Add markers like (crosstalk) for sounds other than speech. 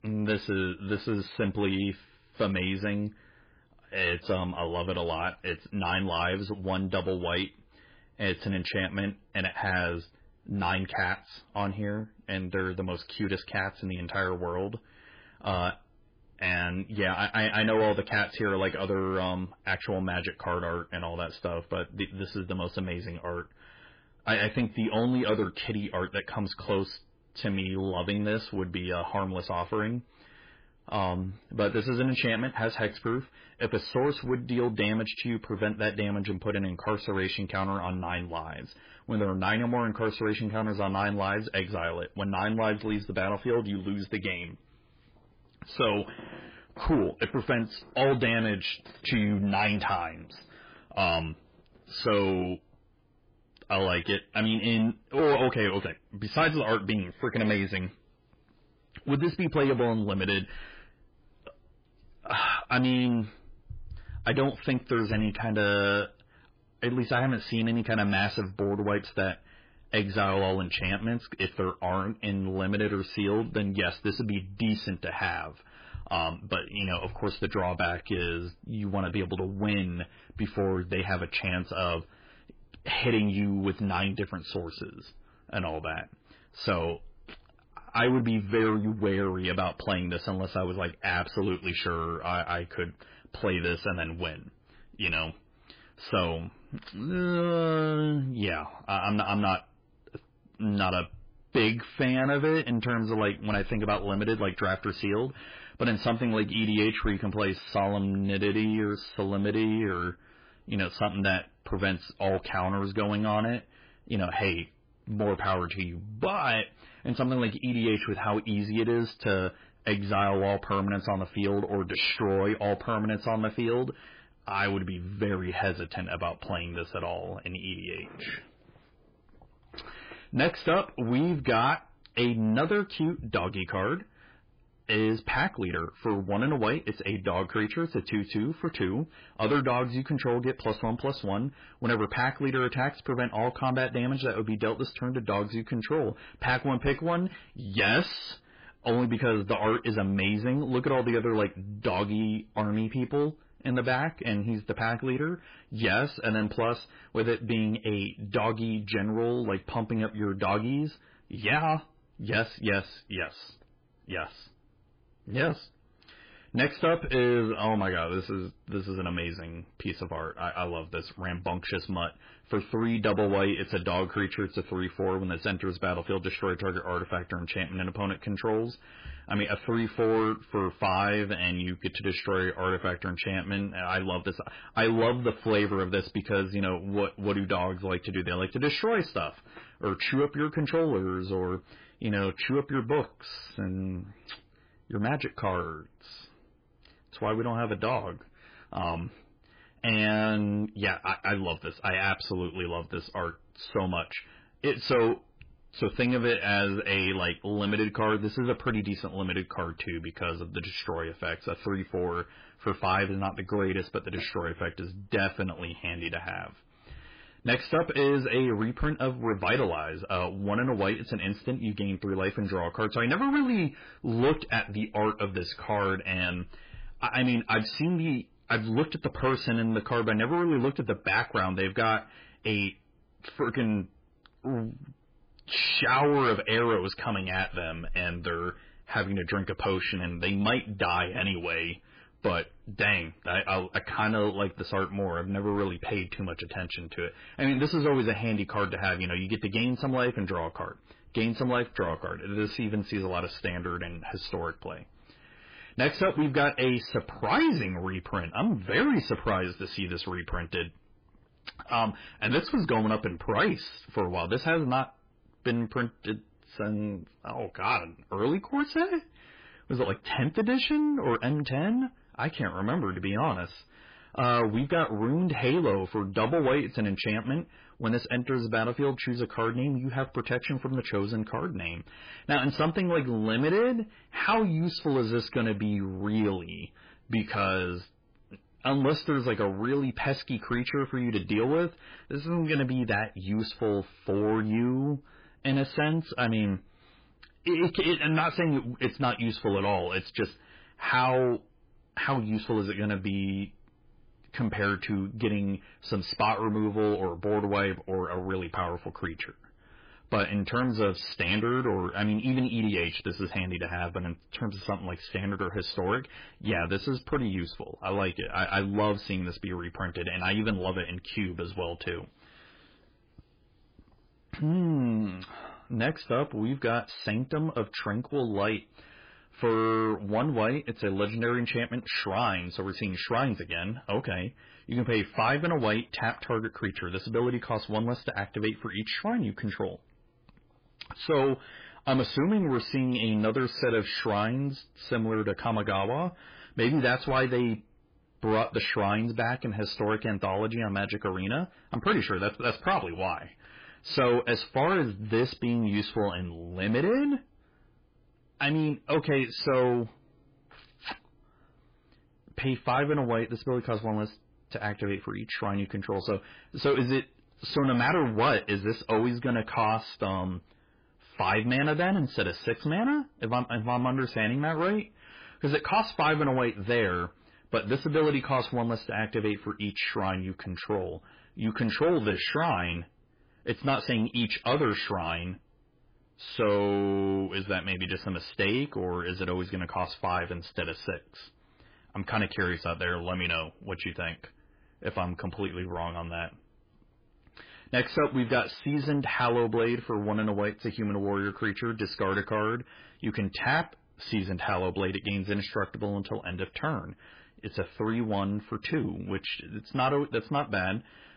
is this is simply f- amazing. It's um. I love it a lot. It's nine lives, one double white. And it's an enchantment, and it has. Nine cats on here, and they're the most cutest cats in the entire world. Uh, and yeah, I, I know all the cats here are like other, um, actual magic card art and all that stuff, but th- this is the most amazing art. I, I think the only other kitty art that comes close to me loving this would be a harmless offering. Um, but this is an enchantment. Has hexproof. If a source would deal damage to you, prevent that damage and put an incarceration counter on nine lives. When there are nine or more incarceration counters on nine lives, exile it. When nine lives leaves the battlefield, you lose the game. So, cool. It prevents all damage to you nine times. Um, so, I like it. I mean, in oh, okay, okay. Besides the art being freaking amazing, would this be playable and limited? I mean, I don't think there's any kind of. At least I haven't seen any kind of massive board wipes that exile all enchantments. If there aren't in limited or sealed, then yes, this would be decent to have. Um, but, you know, of course, the drawback is you want to be able to win before they have a chance of hitting you with nine different sources and all that. So. I would be very wary about playing this unless I was like absolutely sure I, I could play this and then win, you know. So, uh, yeah, I- I'm not, I'm not not a big fan of it in terms of like when I think about limited like draft or sealed, but in something like EDH where you can play solemnity or solemnity or you know, something that prevents all counters going on it, you know, hey more power to you, but in something like EDH, with how easy it is to exile all permanents on the field or destroy all permanents on the field, I would be very hesitant about playing this at all. In EDH, next up, we've got another cute doggy card. Is pack leader for one and a white? It's a dog creature, it's a two, two for two. Other dogs you control get plus one, plus one. Whenever pack leader attacks, prevent all combat damage that would be dealt this turn to dogs you control. Pack one, pick one, yes, only because the art is amazing. Look at all the other like doggy army people in the back, and he's the pack leader, yes. And then plus, with it being a doggy general, like pumping up your doggies, yeah, yes, yes, yes, yes. Yes. Next up is oh my god, this is this is an amazing piece of art. I, I love this rambunctious mutt for three double white. It's a dog creature. It's a three four when it enters battlefield, destroy target artifact or enchantment and opponent controls. I mean a three four for five, and you get to destroy artifact or enchantment. I love this. I love the flavor of this because you know what what do dogs like to do? They like to destroy stuff, or chew up your controllers, or you know chew up your books and. Your magic cards. That's why we don't have a dog. Um, and yeah, I, I love this. I absolutely love this art so much. It so so think of it as a like limited card. This is a pretty decent limited card too, because of the destroy effects. A three-four for five is not the greatest, but the destroy effect is definitely handy to have next up is a reprint of revitalize uh, one in a white it's an instant you gain three life and draw a card so i never really looked at the art of this card and i mean i've seen the i've looked at the person in the card but i never really looked at the background they've got a frickin shower of arrows coming at them and they're having to drink a potion and they might die anyway but dang, I, I, I kind of like this art more. I've never really paid too much attention to it. I mean, this is always a handy card to have. You know, you get to gain some life and draw a card. Gain some life, draw a card. This even sees a lot of standard and historic play. Next up, we've got a surprising reprint. I'm very surprised to see this reprinted. Um, and this was going up in price for a while. This has not been printed since, oh God, an early corset? Was it like 10th edition or M10? I can't remember, to be honest. Uh, we've got Ruined Halo for double white. It's an enchantment. When this enters the battlefield, choose a card name. You have protection from the chosen card name. Now, in something like Limited, how useful is this going to be, really? Because unless there's like a really pesky creature for you to deal with, this isn't going to be that useful for you, in a sense. I mean, it, it, it, I'm not saying it, it's not useful at all. It's just how. How useful is it gonna be compared to getting some spot removal or a board wipe or a really powerful creature? But in terms of standard or I mean even EDH, this is handy to have, but in terms of something like standard or historic, yeah, this is pretty useful. I like it. I, I love seeing this be reprinted, and I even love it in Cube as well, too. (clears) hmm. (throat) Next up we've got Sanctum of Tranquil Light. For one white, it's a legendary enchantment shrine. so we're seeing shrines again. okay. You can pay five and a white tap target creature. This ability costs one less to activate for each shrine you control. So I'm assuming we're seeing another set of shrines similar to Kamagawa. Maybe that's why they brought the shrines back in historic anthology on Magic Arena. I'm pretty sure that's that's probably why. So as far as this being useful and limited, i mean okay so pay five in a white this ability costs one less to activate for each shrine you control so so is it so no matter what is this always going to cost um five mana then instead of six mana if i'm if i'm understanding that right because it costs five and a white there but this ability costs one less to activate for each shrine you control you control this shrine it's not saying each other shrine so is that maybe just a mistake or is it always going to cost five instead of six i'm kind of curious out there let me know what you think if i'm completely wrong on that next up we've got seasoned hallowblade for one and a white it's a human a warrior creature discard a card you can tap seasoned hallowblade it gains indestructible until end of turn it's a three one for two which it's not a, that's not bad